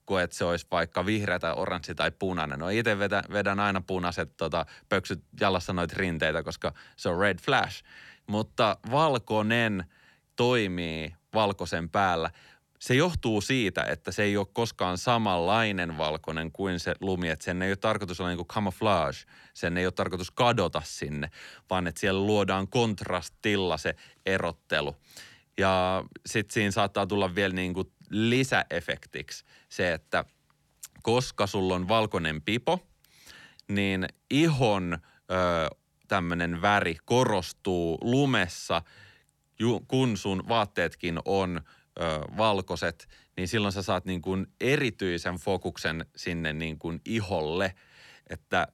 kuin että se olisi vaikka vihreä tai oranssi tai punainen. No itse vedän aina punaiset tota, pöksyt jalassa noita rinteitä, koska se on red flash. Mutta valkoinen toimii valkoisen päällä. Se johtuu siitä, että se ei ole koskaan samanlainen valkoinen kuin se lumi. Että sen ei ole tarkoitus olla niin kuin camouflage. Sen ei ole tarkoitus kadota sinne, vaan että siellä luodaan kontrastilla se erottelu. Ja sitten siinä saattaa tulla vielä niin kuin... Lisäefektiksi se, että koska sulla on valkoinen pipo, niin ihon tämmöinen väri korostuu lumessa, kun sun vaatteetkin on valkoiset, niin silloin sä saat niinku erityisen fokuksen sinne niinku iholle. Että